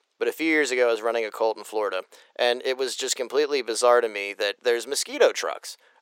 but a few years ago i was running a cult in florida and it was just completely bizarre to me that there's mosquito trucks